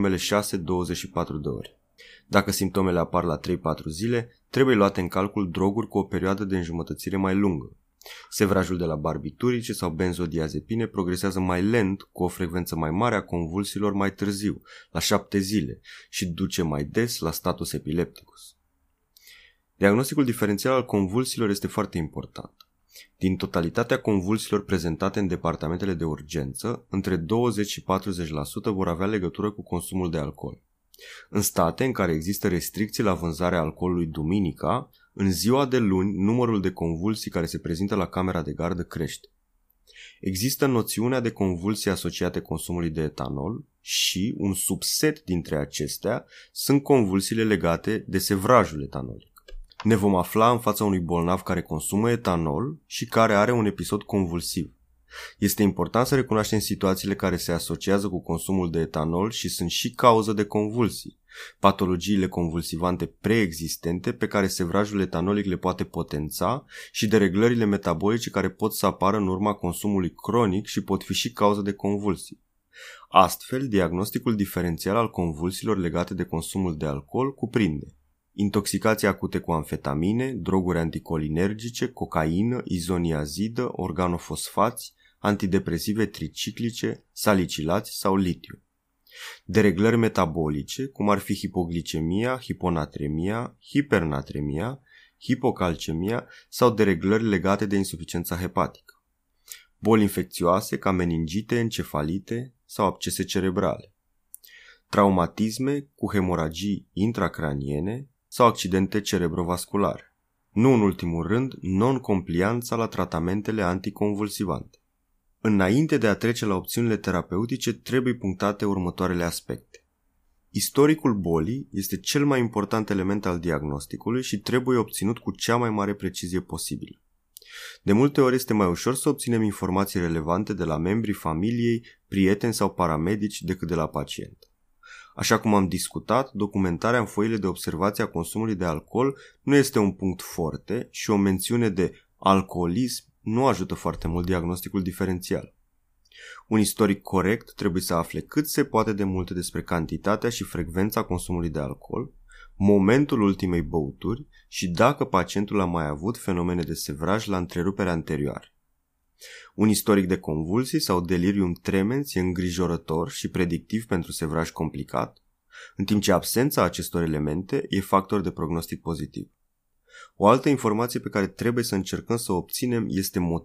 6-24 de ore. Dacă simptomele apar la 3-4 zile, trebuie luate în calcul droguri cu o perioadă de înjumătățire mai lungă. Sevrajul de la barbiturice sau benzodiazepine progresează mai lent cu o frecvență mai mare a convulsilor mai târziu, la 7 zile, și duce mai des la status epilepticus. Diagnosticul diferențial al convulsilor este foarte important. Din totalitatea convulsiilor prezentate în departamentele de urgență, între 20 și 40% vor avea legătură cu consumul de alcool. În state în care există restricții la vânzarea alcoolului duminica, în ziua de luni, numărul de convulsii care se prezintă la camera de gardă crește. Există noțiunea de convulsii asociate consumului de etanol și un subset dintre acestea sunt convulsiile legate de sevrajul etanol. Ne vom afla în fața unui bolnav care consumă etanol și care are un episod convulsiv. Este important să recunoaștem situațiile care se asociază cu consumul de etanol și sunt și cauză de convulsii, patologiile convulsivante preexistente pe care sevrajul etanolic le poate potența și dereglările metabolice care pot să apară în urma consumului cronic și pot fi și cauză de convulsii. Astfel, diagnosticul diferențial al convulsilor legate de consumul de alcool cuprinde. Intoxicații acute cu amfetamine, droguri anticolinergice, cocaină, izoniazidă, organofosfați, antidepresive triciclice, salicilați sau litiu. Dereglări metabolice, cum ar fi hipoglicemia, hiponatremia, hipernatremia, hipocalcemia sau dereglări legate de insuficiența hepatică. Boli infecțioase ca meningite, encefalite sau abcese cerebrale. Traumatisme cu hemoragii intracraniene sau accidente cerebrovasculare. Nu în ultimul rând, non-complianța la tratamentele anticonvulsivante. Înainte de a trece la opțiunile terapeutice, trebuie punctate următoarele aspecte. Istoricul bolii este cel mai important element al diagnosticului și trebuie obținut cu cea mai mare precizie posibilă. De multe ori este mai ușor să obținem informații relevante de la membrii familiei, prieteni sau paramedici decât de la pacient. Așa cum am discutat, documentarea în foile de observație a consumului de alcool nu este un punct foarte și o mențiune de alcoolism nu ajută foarte mult diagnosticul diferențial. Un istoric corect trebuie să afle cât se poate de multe despre cantitatea și frecvența consumului de alcool, momentul ultimei băuturi și dacă pacientul a mai avut fenomene de sevraj la întreruperea anterioară. Un istoric de convulsii sau delirium tremenți e îngrijorător și predictiv pentru sevraș complicat, în timp ce absența acestor elemente e factor de prognostic pozitiv. O altă informație pe care trebuie să încercăm să o obținem este